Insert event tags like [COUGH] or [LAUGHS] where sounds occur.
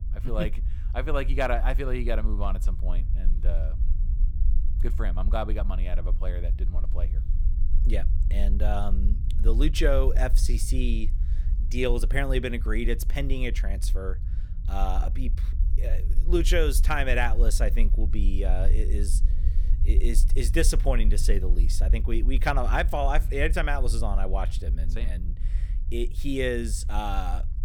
I feel like [LAUGHS] I feel like you gotta. I feel like you gotta move on at some point and And uh, good for him. I'm glad we got money out of a player that didn't want to play here. Yeah. And um, the lucho FCC deal has apparently been agreed. It's pending a transfer. A uh, time at Atlas, I think, will be uh, is is is disappointing to say the least. I think we we kind of. I follow. Anytime Atlas is on, I watched him and Same. and it, he is. Uh,